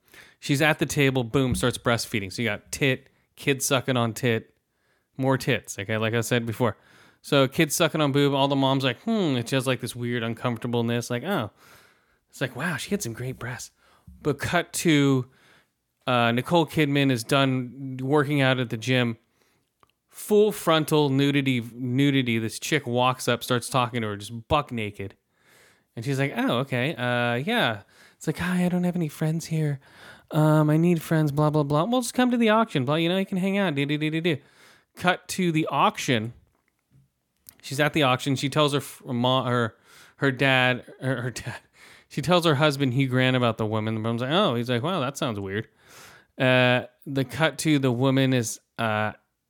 She's at the table. Boom. Starts breastfeeding. So, you got tit. Kids sucking on tit. More tits. Okay? Like I said before. So, kids sucking on boob. All the moms like, hmm. It's just like this weird uncomfortableness. Like, oh. It's like, wow. She had some great breasts. But cut to... Uh, Nicole Kidman is done working out at the gym. Full frontal nudity. Nudity. This chick walks up, starts talking to her, just buck naked, and she's like, "Oh, okay. Uh, yeah." It's like, "Hi, I don't have any friends here. Um, I need friends. Blah blah blah. We'll just come to the auction. Blah. You know, you can hang out. Do, do, do, do, do. Cut to the auction. She's at the auction. She tells her her mom, her, her dad, her, her dad. She tells her husband Hugh Grant about the woman. The mom's like, "Oh, he's like, wow, that sounds weird." uh the cut to the woman is uh